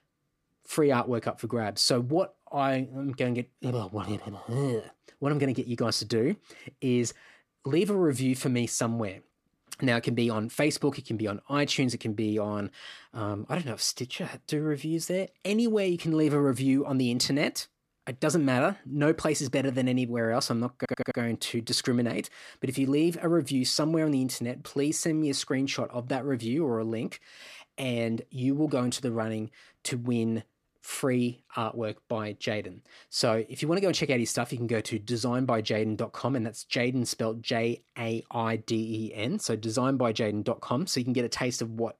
free artwork up for grabs so what i am going to get what i'm going to get you guys to do is leave a review for me somewhere now it can be on Facebook, it can be on iTunes, it can be on—I um, don't know if Stitcher had to do reviews there. Anywhere you can leave a review on the internet, it doesn't matter. No place is better than anywhere else. I'm not going to discriminate. But if you leave a review somewhere on the internet, please send me a screenshot of that review or a link, and you will go into the running to win. Free artwork by Jaden. So, if you want to go and check out his stuff, you can go to DesignByJaden.com and that's Jaden spelled J A I D E N. So, DesignByJaden.com. So, you can get a taste of what